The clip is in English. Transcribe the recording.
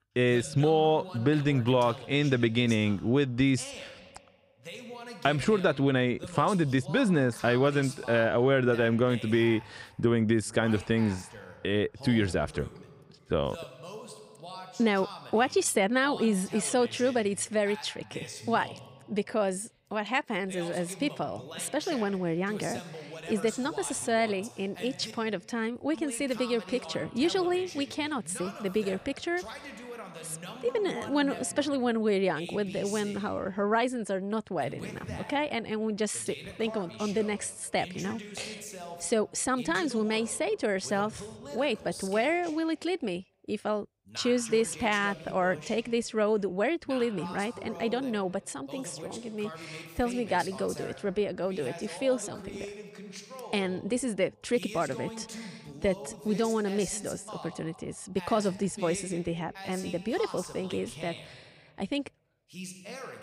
Uh, small building block in the beginning with this i'm sure that when i founded this business i wasn't uh, aware that i'm going to be doing this kind of things uh, two years after so now what you said now is is so true but it's very tricky why because what happens is as people especially when we're younger is that not necessarily in each point of time we can see the bigger picture usually we cannot see the bigger picture even when especially when we're young when, the, when our horizons are not wide enough mm-hmm. okay and and we just see, think on on the next step you know so sometimes we may say to ourselves wait but where will it lead me if I'll choose this path or take this road, where it will lead me, right? And I don't know, but something strong in me tells me, Gali, go do it. Rabia, go do it. You feel something there. And this is the tricky part of it, that we don't wanna miss those opportunities because of these voices in the head. And the beautiful thing is that, I think